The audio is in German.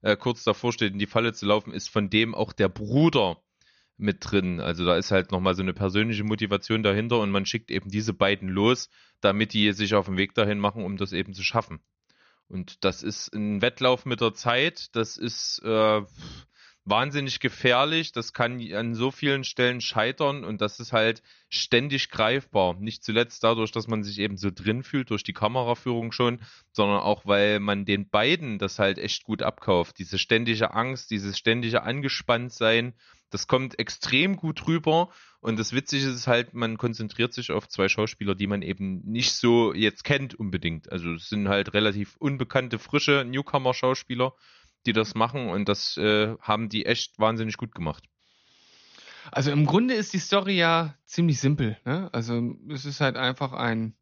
kurz davor steht, in die Falle zu laufen, ist von dem auch der Bruder mit drin. Also da ist halt nochmal so eine persönliche Motivation dahinter und man schickt eben diese beiden los, damit die sich auf den Weg dahin machen, um das eben zu schaffen. Und das ist ein Wettlauf mit der Zeit, das ist. Äh, Wahnsinnig gefährlich, das kann an so vielen Stellen scheitern und das ist halt ständig greifbar, nicht zuletzt dadurch, dass man sich eben so drin fühlt durch die Kameraführung schon, sondern auch weil man den beiden, das halt echt gut abkauft, diese ständige Angst, dieses ständige angespannt sein, das kommt extrem gut rüber und das witzige ist halt, man konzentriert sich auf zwei Schauspieler, die man eben nicht so jetzt kennt unbedingt. Also, es sind halt relativ unbekannte frische Newcomer Schauspieler. Die das machen und das äh, haben die echt wahnsinnig gut gemacht. Also im Grunde ist die Story ja ziemlich simpel. Ne? Also es ist halt einfach ein,